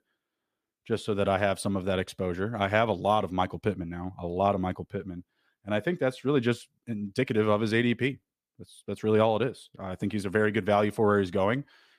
just so that I have some of that exposure. I have a lot of Michael Pittman now, a lot of Michael Pittman. And I think that's really just indicative of his ADP. That's that's really all it is. I think he's a very good value for where he's going.